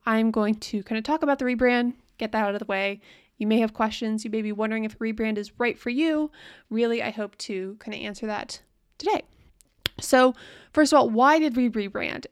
I'm going to kind of talk about the rebrand, get that out of the way. You may have questions. You may be wondering if a rebrand is right for you. Really, I hope to kind of answer that today. So, first of all, why did we rebrand?